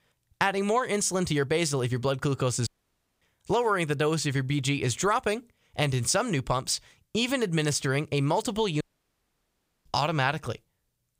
Adding more insulin to your basal if your blood glucose is lowering the dose of your BG is dropping and in some new pumps even administering a multiple unit automatically.